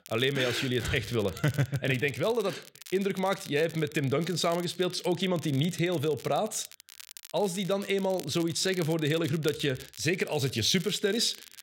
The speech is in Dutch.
Alleen maar als jullie het echt willen. en ik denk wel dat dat indruk maakt. Jij hebt met Tim Duncan samengespeeld. Dat ook iemand die niet heel veel praat. Als die dan eenmaal zoiets zeggen voor de hele groep, dat je, zeker als het je superster is,